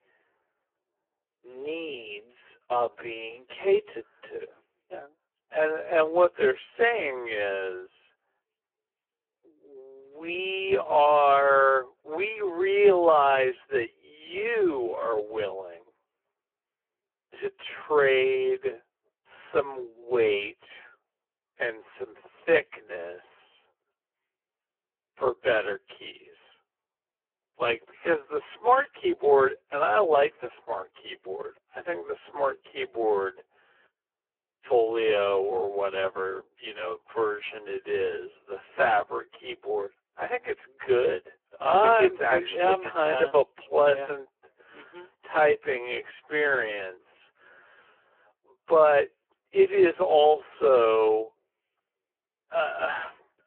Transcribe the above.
needs are being catered to yeah. and, and what they're saying is we are we realize that you are willing to trade some weight and some thickness for better keys like because the smart keyboard and i like the smart keyboard i think the smart keyboard folio or whatever you know version it is the fabric keyboard i think it's good i oh, think it's I'm actually pretty, kind fun. of a pleasant yeah. typing mm-hmm. experience but it is also a,